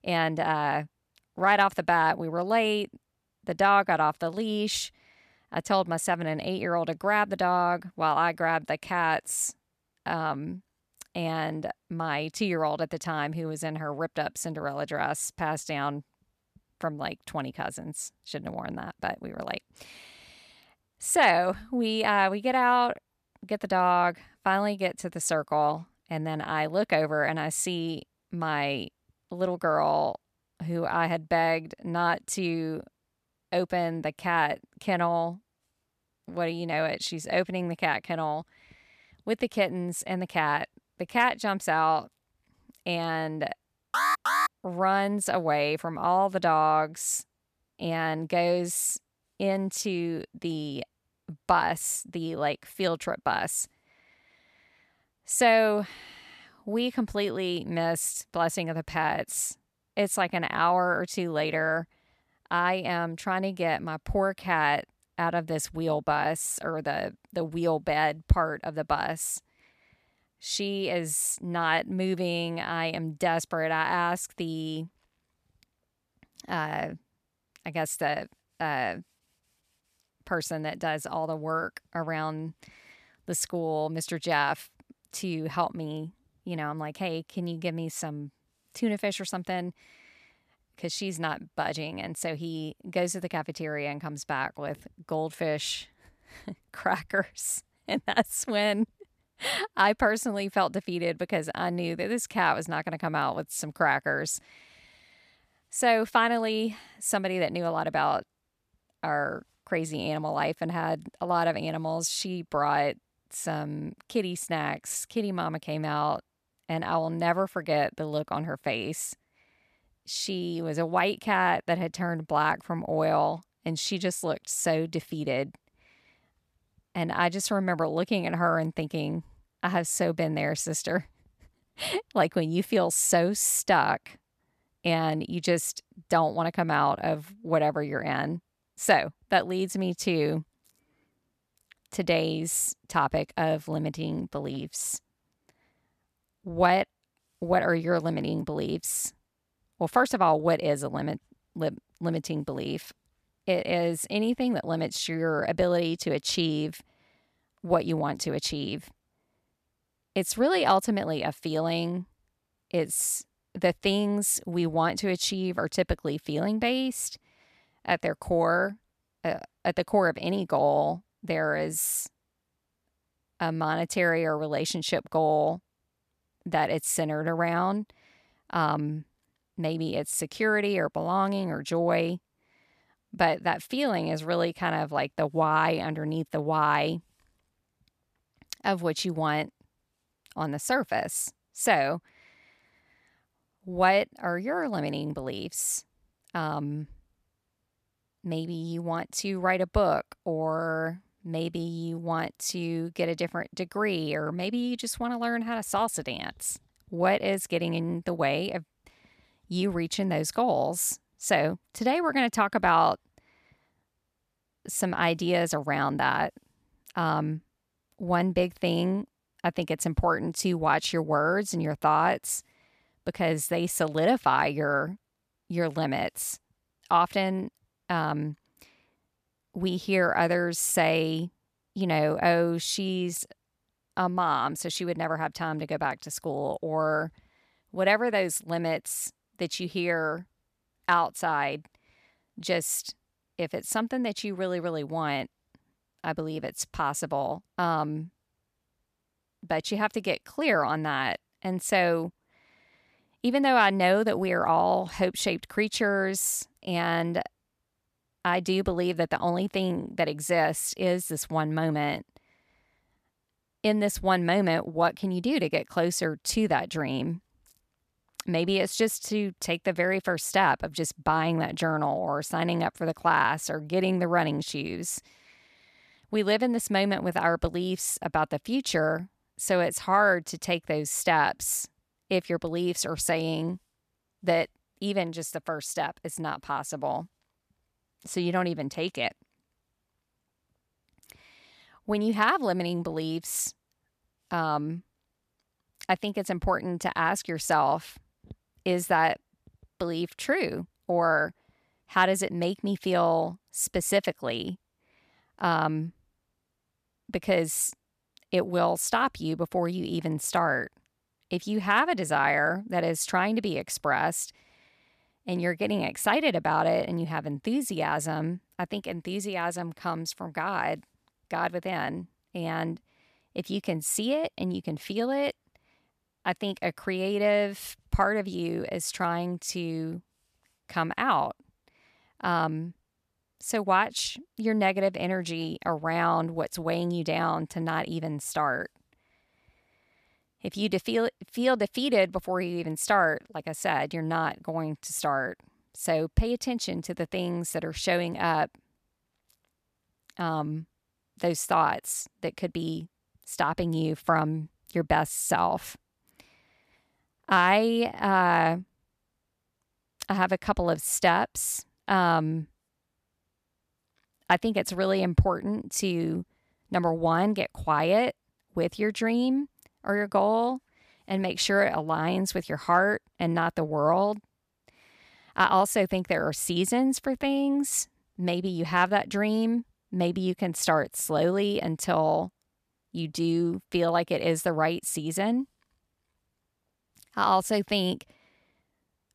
and uh, right off the bat, we were late. The dog got off the leash. I told my seven and eight year old to grab the dog while I grabbed the cats, um, and my two year old at the time, who was in her ripped up Cinderella dress passed down from like twenty cousins, shouldn't have worn that, but we were late. So we uh, we get out, get the dog, finally get to the circle, and then I look over and I see. My little girl, who I had begged not to open the cat kennel, what do you know it? She's opening the cat kennel with the kittens and the cat. The cat jumps out and runs away from all the dogs and goes into the bus, the like field trip bus. So we completely missed blessing of the pets it's like an hour or two later i am trying to get my poor cat out of this wheel bus or the, the wheel bed part of the bus she is not moving i am desperate i ask the uh, i guess the uh, person that does all the work around the school mr jeff to help me you know, I'm like, hey, can you give me some tuna fish or something? Because she's not budging. And so he goes to the cafeteria and comes back with goldfish crackers. And that's when I personally felt defeated because I knew that this cat was not going to come out with some crackers. So finally, somebody that knew a lot about our crazy animal life and had a lot of animals, she brought some kitty snacks. Kitty mama came out. And I will never forget the look on her face. She was a white cat that had turned black from oil, and she just looked so defeated. And I just remember looking at her and thinking, I have so been there, sister. like when you feel so stuck and you just don't want to come out of whatever you're in. So that leads me to today's topic of limiting beliefs what what are your limiting beliefs well first of all what is a limit li, limiting belief it is anything that limits your ability to achieve what you want to achieve it's really ultimately a feeling it's the things we want to achieve are typically feeling based at their core uh, at the core of any goal there is a monetary or relationship goal that it's centered around. Um, maybe it's security or belonging or joy, but that feeling is really kind of like the why underneath the why of what you want on the surface. So, what are your limiting beliefs? Um, maybe you want to write a book or maybe you want to get a different degree or maybe you just want to learn how to salsa dance what is getting in the way of you reaching those goals so today we're going to talk about some ideas around that um, one big thing i think it's important to watch your words and your thoughts because they solidify your your limits often um, we hear others say, you know, oh, she's a mom, so she would never have time to go back to school, or whatever those limits that you hear outside. Just if it's something that you really, really want, I believe it's possible. Um, but you have to get clear on that. And so, even though I know that we are all hope shaped creatures and I do believe that the only thing that exists is this one moment. In this one moment, what can you do to get closer to that dream? Maybe it's just to take the very first step of just buying that journal or signing up for the class or getting the running shoes. We live in this moment with our beliefs about the future, so it's hard to take those steps if your beliefs are saying that even just the first step is not possible. So, you don't even take it. When you have limiting beliefs, um, I think it's important to ask yourself is that belief true? Or how does it make me feel specifically? Um, because it will stop you before you even start. If you have a desire that is trying to be expressed, and you're getting excited about it, and you have enthusiasm. I think enthusiasm comes from God, God within. And if you can see it and you can feel it, I think a creative part of you is trying to come out. Um, so watch your negative energy around what's weighing you down to not even start. If you defe- feel defeated before you even start, like I said, you're not going to start. So pay attention to the things that are showing up, um, those thoughts that could be stopping you from your best self. I, uh, I have a couple of steps. Um, I think it's really important to, number one, get quiet with your dream. Or your goal, and make sure it aligns with your heart and not the world. I also think there are seasons for things. Maybe you have that dream. Maybe you can start slowly until you do feel like it is the right season. I also think